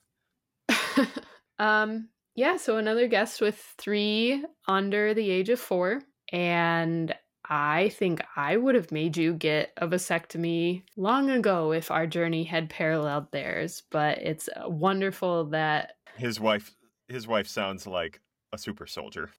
um, yeah, so another guest with 3 under the age of 4 and I think I would have made you get a vasectomy long ago if our journey had paralleled theirs. But it's wonderful that his wife. His wife sounds like a super soldier,